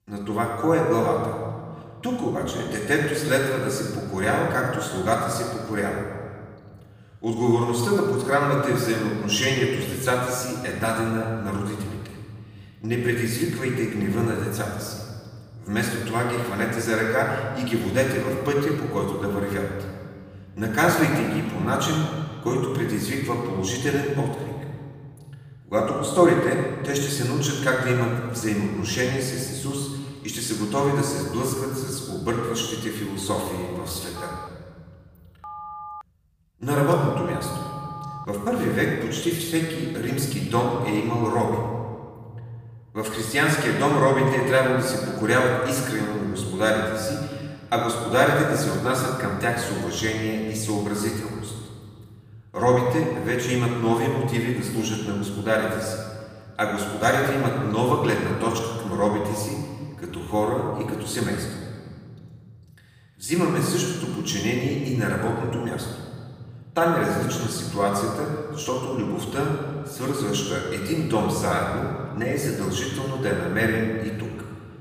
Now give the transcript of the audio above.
на това кой е главата. Тук обаче детето следва да се покорява, както слугата се покорява. Отговорността да подхранвате взаимоотношението с децата си е дадена на родителите. Не предизвиквайте гнева на децата си. Вместо това ги хванете за ръка и ги водете в пътя, по който да вървят. Наказвайте ги по начин, който предизвиква положителен отклик. Когато го сторите, те ще се научат как да имат взаимоотношение с Исус и ще са готови да се сблъскат с объркващите философии в света. На работното място. В първи век почти всеки римски дом е имал роби. В християнския дом робите е трябвало да се покоряват искрено на господарите си, а господарите да се отнасят към тях с уважение и съобразителност. Робите вече имат нови мотиви да служат на господарите си, а господарите имат нова гледна точка към робите си, като хора и като семейство. Взимаме същото починение и на работното място. Там е различна ситуацията, защото любовта, свързваща един дом заедно, не е задължително да я намерим и тук.